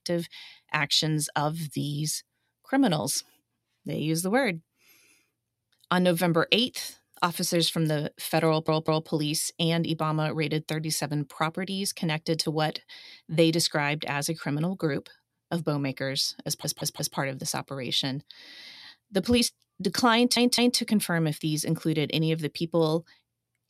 actions of these criminals. They use the word. On November eighth, officers from the federal police and Obama raided thirty-seven properties connected to what they described as a criminal group of bowmakers makers. As part of this operation, the police declined to confirm if these included any of the people